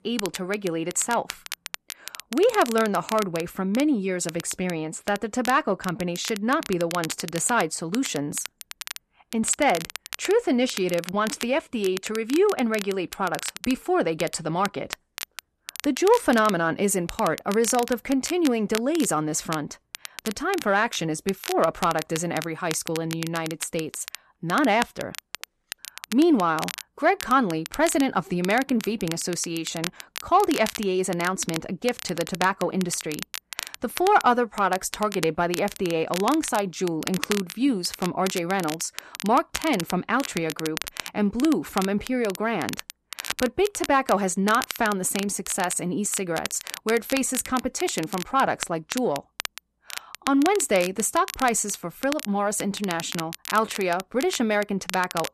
able to regulate itself. We have learned the hard way from many years of experience that the tobacco companies should not be the ones to decide solutions. Instead, Truth Initiative wants the FDA to review and regulate products before they get to the market. The Juul phenomenon is, in part, a result of continuing delays on this front. The time for action is before a product is in every high school in the United States, not after. Meanwhile, Greg Conley, president of the American Vaping Association, called the FDA's announcement a gift to the tobacco industry. The four other products targeted by the FDA alongside Juul include Views from R.J. Reynolds, Mark 10 from Altria Group, and Blue from Imperial Grand. But big tobacco has not found the same success in e-cigarettes, where it faces competition from products like Juul. On Wednesday, the stock prices for Philip Morris International, Altria, British American Tobacco,